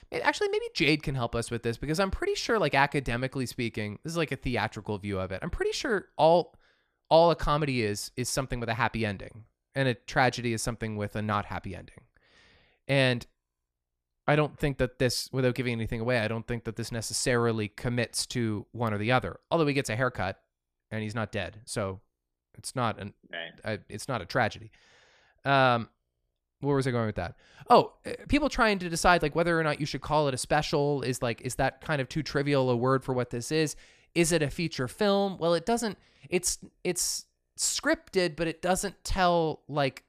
I mean, it, actually, maybe Jade can help us with this because I'm pretty sure, like academically speaking, this is like a theatrical view of it. I'm pretty sure all all a comedy is is something with a happy ending, and a tragedy is something with a not happy ending, and. I don't think that this, without giving anything away, I don't think that this necessarily commits to one or the other. Although he gets a haircut, and he's not dead, so it's not an—it's okay. not a tragedy. Um, where was I going with that? Oh, people trying to decide like whether or not you should call it a special is like—is that kind of too trivial a word for what this is? Is it a feature film? Well, it doesn't—it's—it's it's scripted, but it doesn't tell like